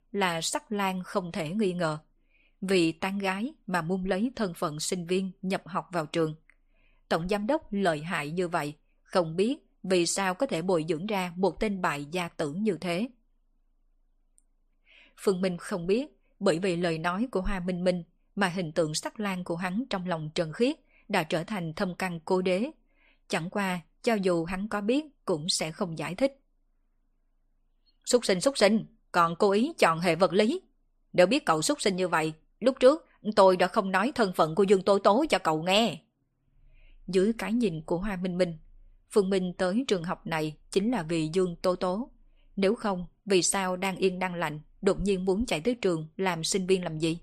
là sắc lan không thể nghi ngờ vì tán gái mà muôn lấy thân phận sinh viên nhập học vào trường tổng giám đốc lợi hại như vậy không biết vì sao có thể bồi dưỡng ra một tên bài gia tử như thế Phương Minh không biết, bởi vì lời nói của Hoa Minh Minh mà hình tượng sắc lan của hắn trong lòng trần khiết đã trở thành thâm căn cô đế. Chẳng qua, cho dù hắn có biết cũng sẽ không giải thích. Súc sinh súc sinh, còn cô ý chọn hệ vật lý. Đều biết cậu súc sinh như vậy, lúc trước tôi đã không nói thân phận của Dương Tô Tố cho cậu nghe. Dưới cái nhìn của Hoa Minh Minh, Phương Minh tới trường học này chính là vì Dương Tô Tố. Nếu không, vì sao đang yên đang lạnh Đột nhiên muốn chạy tới trường làm sinh viên làm gì